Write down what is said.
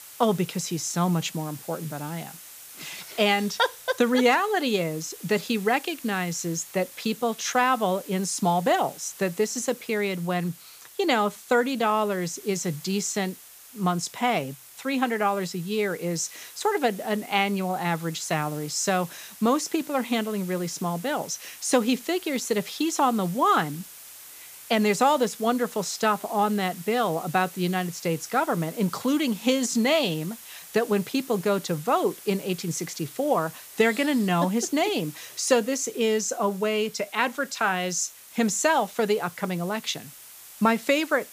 oh, because he's so much more important than I am. and the reality is that he recognizes that people travel in small bills, that this is a period when, you know, $30 is a decent month's pay. $300 a year is sort of a, an annual average salary. So most people are handling really small bills. So he figures that if he's on the one, and there's all this wonderful stuff on that bill about the United States government, including his name, that when people go to vote in 1864, they're going to know his name. So, this is a way to advertise himself for the upcoming election. My favorite